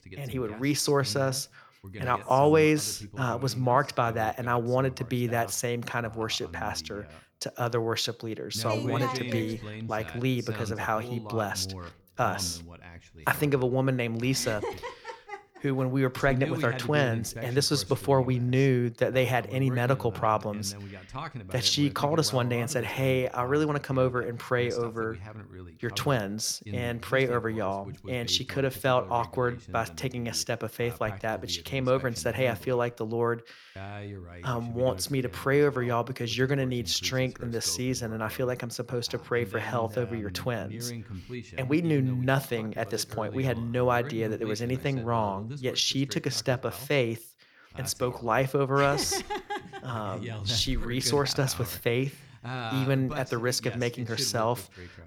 and he would resource us. And I always uh, was marked by that. And I wanted to be that same kind of worship pastor to other worship leaders. So I wanted to be like Lee because of how he blessed us. I think of a woman named Lisa who, when we were pregnant with our twins, and this was before we knew that they had any medical problems, that she called us one day and said, Hey, I really want to come over and pray over. Your twins and pray over y'all. And she could have felt awkward by taking a step of faith like that, but she came over and said, Hey, I feel like the Lord um, wants me to pray over y'all because you're going to need strength in this season. And I feel like I'm supposed to pray for health over your twins. And we knew nothing at this point. We had no idea that there was anything wrong. Yet she took a step of faith and spoke life over us. Um, she resourced us with faith, even at the risk of making herself